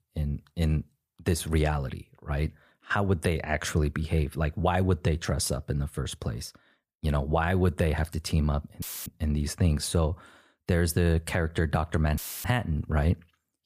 in in this reality, right? How would they actually behave? Like, why would they dress up in the first place? You know, why would they have to team up in, in these things? So, there's the character Doctor Manhattan, right?